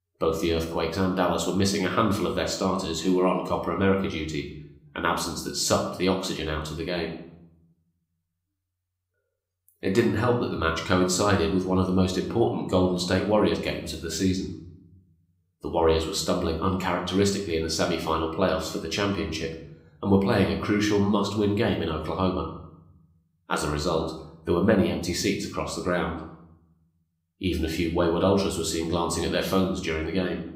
Both the Earthquakes and Dallas were missing a handful of their starters who were on Copper America duty, an absence that sucked the oxygen out of the game. It didn't help that the match coincided with one of the most important Golden State Warriors games of the season. The Warriors were stumbling uncharacteristically in the semi final playoffs for the championship and were playing a crucial must win game in oklahoma as a result there were many empty seats across the ground even a few wayward ultras were seen glancing at their phones during the game